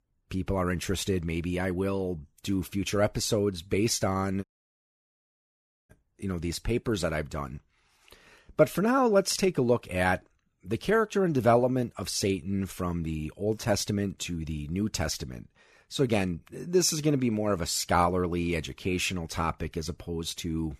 people are interested maybe i will do future episodes based on you know these papers that i've done but for now let's take a look at the character and development of satan from the old testament to the new testament so again, this is going to be more of a scholarly educational topic as opposed to,